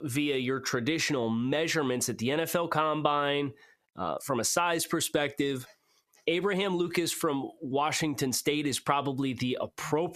via your traditional measurements at the NFL Combine, uh, from a size perspective. Abraham Lucas from Washington State is probably the